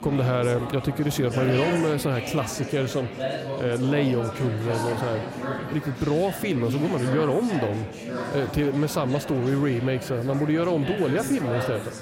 det här. Eh, jag tycker det ser att man gör om eh, sådana här klassiker som eh, Lejonkungen och så här riktigt bra filmer. Så går man och gör om dem. Med samma story, remakes. Man borde göra om dåliga filmer istället. Mm.